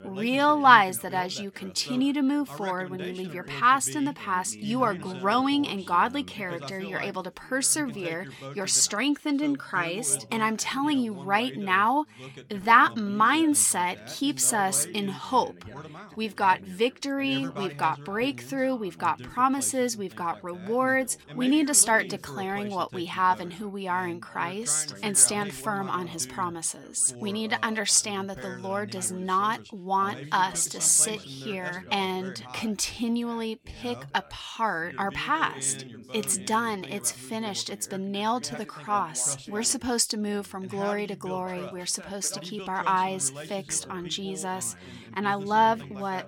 Realize that as you continue to move forward, when you leave your past in the past, you are growing in godly character, you're able to persevere, you're strengthened in Christ, and I'm telling you right now, that mindset keeps us in hope. We've got victory, we've got breakthrough, we've got promises, we've got rewards. We need to start declaring what we have and who we are in Christ and stand firm on His promises. We need to understand that the Lord does not want us to sit here and continually pick apart our past. It's done. It's finished. It's been nailed to the cross. We're supposed to move from glory to glory. We're supposed to keep our eyes fixed on Jesus. And I love what